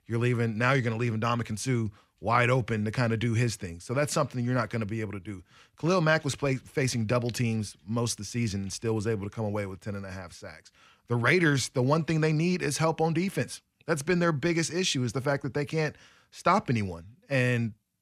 you're leaving. Now you're going to leave him Dominick and Sue wide open to kind of do his thing. So that's something you're not going to be able to do. Khalil Mack was play, facing double teams most of the season and still was able to come away with 10 and a half sacks. The Raiders, the one thing they need is help on defense. That's been their biggest issue is the fact that they can't stop anyone and